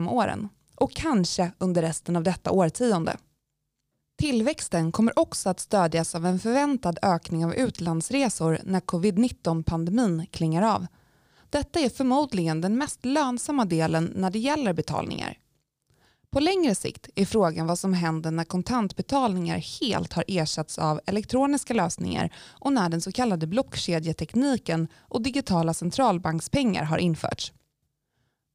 åren och kanske under resten av detta årtionde. Tillväxten kommer också att stödjas av en förväntad ökning av utlandsresor när Covid-19 pandemin klingar av. Detta är förmodligen den mest lönsamma delen när det gäller betalningar. På längre sikt är frågan vad som händer när kontantbetalningar helt har ersatts av elektroniska lösningar och när den så kallade blockkedjetekniken och digitala centralbankspengar har införts.